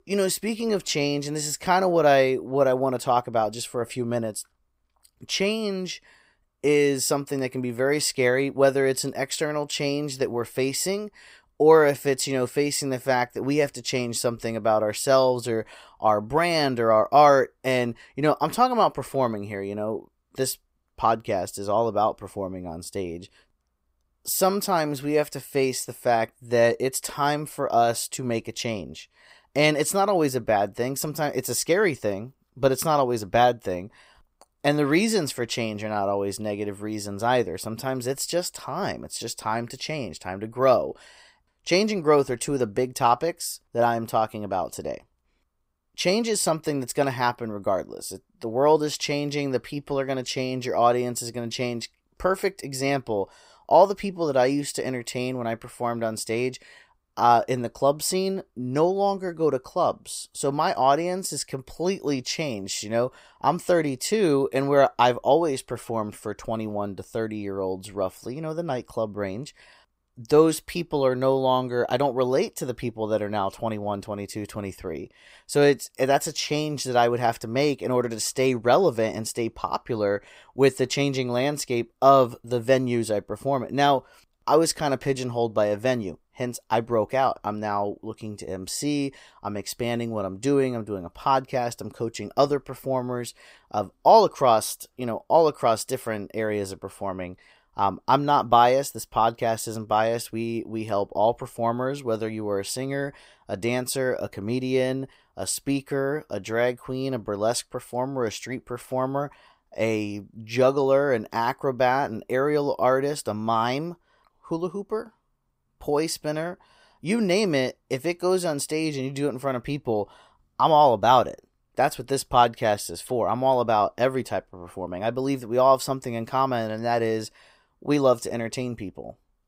you know speaking of change, and this is kind of what i what I wanna talk about just for a few minutes, change is something that can be very scary whether it's an external change that we're facing or if it's you know facing the fact that we have to change something about ourselves or our brand or our art and you know I'm talking about performing here you know this podcast is all about performing on stage sometimes we have to face the fact that it's time for us to make a change and it's not always a bad thing sometimes it's a scary thing but it's not always a bad thing and the reasons for change are not always negative reasons either. Sometimes it's just time. It's just time to change, time to grow. Change and growth are two of the big topics that I'm talking about today. Change is something that's going to happen regardless. The world is changing, the people are going to change, your audience is going to change. Perfect example all the people that I used to entertain when I performed on stage. Uh, in the club scene no longer go to clubs so my audience is completely changed you know i'm 32 and where i've always performed for 21 to 30 year olds roughly you know the nightclub range those people are no longer i don't relate to the people that are now 21 22 23 so it's that's a change that i would have to make in order to stay relevant and stay popular with the changing landscape of the venues i perform at now i was kind of pigeonholed by a venue hence i broke out i'm now looking to mc i'm expanding what i'm doing i'm doing a podcast i'm coaching other performers of all across you know all across different areas of performing um, i'm not biased this podcast isn't biased we, we help all performers whether you are a singer a dancer a comedian a speaker a drag queen a burlesque performer a street performer a juggler an acrobat an aerial artist a mime hula hooper Poi spinner, you name it. If it goes on stage and you do it in front of people, I'm all about it. That's what this podcast is for. I'm all about every type of performing. I believe that we all have something in common, and that is, we love to entertain people.